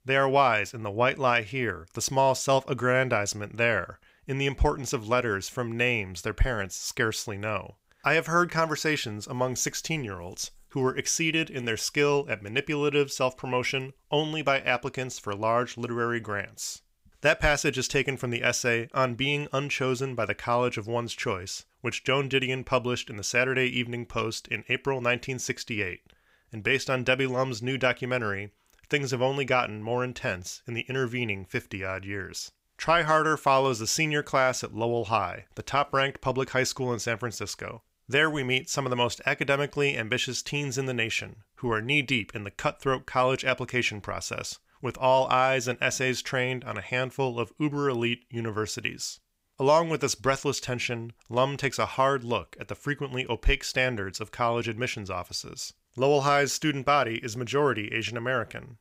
They are wise in the white lie here, the small self aggrandizement there, in the importance of letters from names their parents scarcely know. I have heard conversations among 16 year olds who were exceeded in their skill at manipulative self-promotion only by applicants for large literary grants that passage is taken from the essay on being unchosen by the college of one's choice which joan didion published in the saturday evening post in april nineteen sixty eight and based on debbie lum's new documentary things have only gotten more intense in the intervening fifty-odd years try harder follows a senior class at lowell high the top-ranked public high school in san francisco. There, we meet some of the most academically ambitious teens in the nation who are knee deep in the cutthroat college application process, with all eyes and essays trained on a handful of uber elite universities. Along with this breathless tension, Lum takes a hard look at the frequently opaque standards of college admissions offices. Lowell High's student body is majority Asian American,